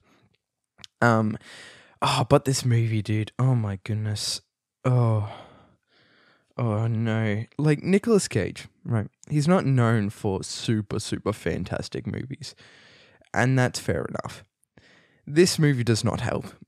Um, oh, but this movie, dude, oh my goodness, oh, oh no, like Nicolas Cage, right? He's not known for super, super fantastic movies, and that's fair enough. This movie does not help,